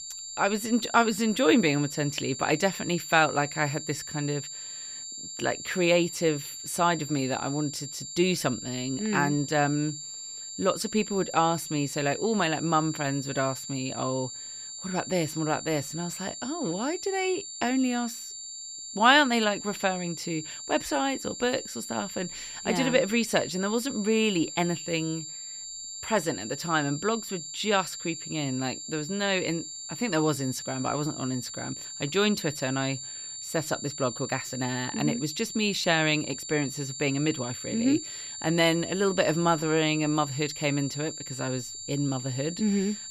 i was in, I was enjoying being on maternity leave but i definitely felt like i had this kind of like creative side of me that i wanted to do something mm. and um, lots of people would ask me so like all my like mum friends would ask me oh what about this and what about this and i was like oh why do they only ask why aren't they like referring to websites or books or stuff and yeah. i did a bit of research and there wasn't really anything present at the time and blogs were just creeping in like there was no in I think there was Instagram, but I wasn't on Instagram. I joined Twitter and I set up this blog called Gas and Air. Mm-hmm. And it was just me sharing experiences of being a midwife, really. Mm-hmm. And then a little bit of mothering and motherhood came into it because I was in motherhood.